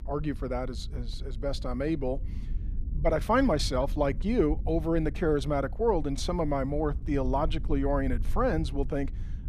argue for that as, as, as best I'm able. But I find myself, like you, over in the charismatic world, and some of my more theologically oriented friends will think